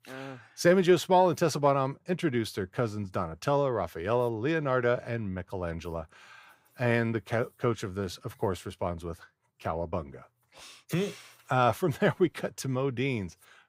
Uh, Sam and Joe Small and Tessa introduce their cousins Donatella, Raffaella, Leonardo, and Michelangelo. And the co- coach of this, of course, responds with cowabunga. Uh, from there, we cut to Mo Dean's.